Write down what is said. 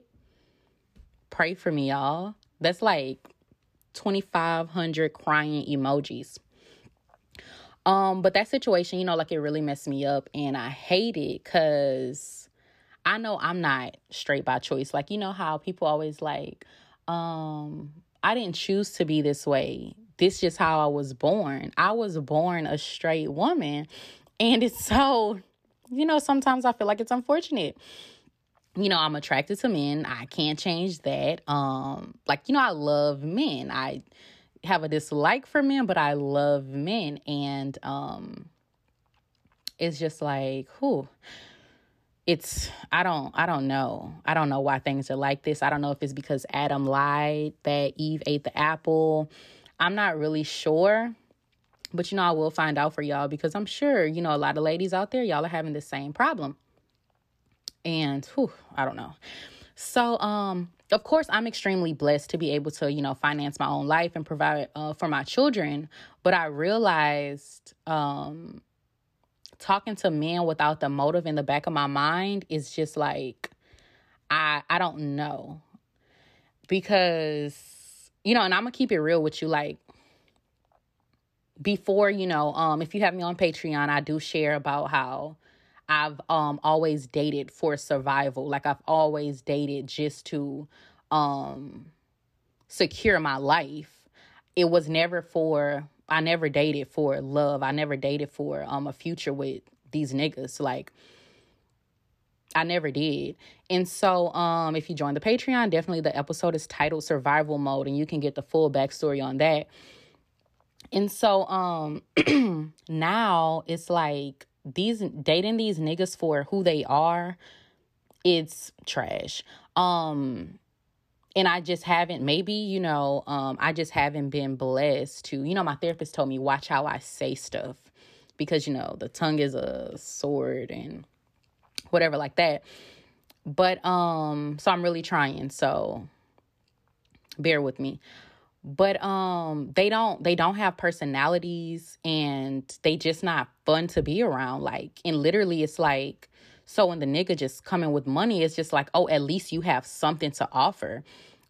Pray for me y'all. That's like 2500 crying emojis um but that situation you know like it really messed me up and i hate it because i know i'm not straight by choice like you know how people always like um i didn't choose to be this way this is how i was born i was born a straight woman and it's so you know sometimes i feel like it's unfortunate you know i'm attracted to men i can't change that um like you know i love men i have a dislike for men but I love men and um it's just like whoo it's I don't I don't know. I don't know why things are like this. I don't know if it's because Adam lied that Eve ate the apple. I'm not really sure. But you know I will find out for y'all because I'm sure you know a lot of ladies out there y'all are having the same problem. And whoo, I don't know. So um of course I'm extremely blessed to be able to, you know, finance my own life and provide uh, for my children, but I realized um talking to men without the motive in the back of my mind is just like I I don't know because you know and I'm going to keep it real with you like before, you know, um if you have me on Patreon, I do share about how I've um always dated for survival. Like I've always dated just to um secure my life. It was never for I never dated for love. I never dated for um, a future with these niggas. Like I never did. And so um if you join the Patreon, definitely the episode is titled survival mode and you can get the full backstory on that. And so um now it's like these dating these niggas for who they are, it's trash. Um, and I just haven't, maybe you know, um, I just haven't been blessed to, you know, my therapist told me watch how I say stuff because you know the tongue is a sword and whatever like that. But, um, so I'm really trying, so bear with me. But um they don't they don't have personalities and they just not fun to be around like and literally it's like so when the nigga just coming with money it's just like oh at least you have something to offer